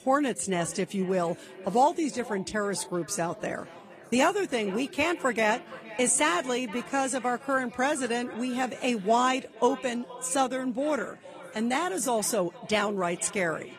hornet's nest, if you will, of all these different terrorist groups out there. The other thing we can't forget. Is sadly because of our current president, we have a wide open southern border. And that is also downright scary